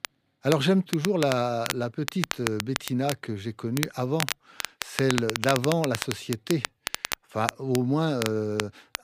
Alors j'aime toujours la, la petite Bettina que j'ai connue avant, celle d'avant la société. Enfin, au moins. Euh,